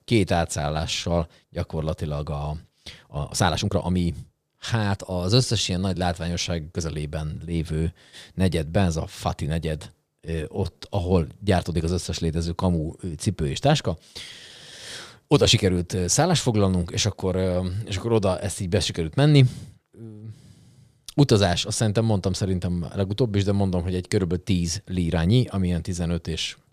két átszállással gyakorlatilag a, a, a szállásunkra, ami hát az összes ilyen nagy látványosság közelében lévő negyedben, ez a Fati negyed, ott, ahol gyártódik az összes létező kamú, cipő és táska. Oda sikerült szállás és akkor, és akkor oda ezt így be sikerült menni. Utazás, azt szerintem mondtam szerintem legutóbb is, de mondom, hogy egy kb. 10 lirányi, amilyen 15 és